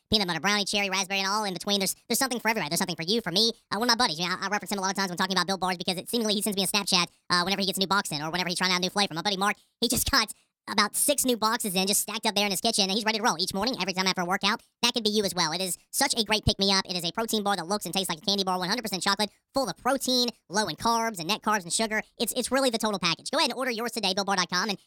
Peanut butter brownie, cherry, raspberry, and all in between. There's there's something for everybody. There's something for you, for me. Uh, one of my buddies. You know, I, I reference him a lot of times when talking about Bill Bars because it seemingly he sends me a Snapchat uh, whenever he gets a new box in or whenever he's trying out a new flavor. My buddy Mark, he just got about six new boxes in, just stacked up there in his kitchen, and he's ready to roll each morning. Every time after a workout, that could be you as well. It is such a great pick me up. It is a protein bar that looks and tastes like a candy bar, 100% chocolate. Full of protein low in carbs and net carbs and sugar it's it's really the total package go ahead and order yours today billbar.com and